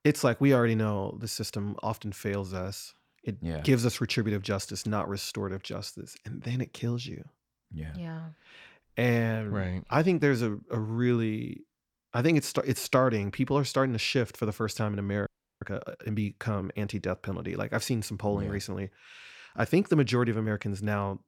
it's like we already know the system often fails us. It yeah. gives us retributive justice, not restorative justice, and then it kills you. Yeah. yeah, and right. I think there's a, a really, I think it's it's starting. People are starting to shift for the first time in America and become anti-death penalty. Like I've seen some polling oh, yeah. recently, I think the majority of Americans now